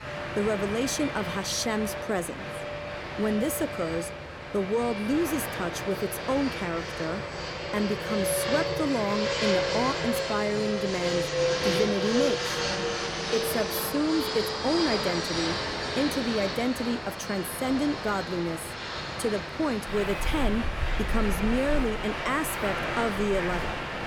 the revelation of Hashem's presence. When this occurs, the world loses touch with its own character, and becomes swept along in the awe-inspiring demands. Divinity makes. It subsumes its own identity into the identity of transcendent godliness to the point where the 10 becomes merely an aspect of the 11.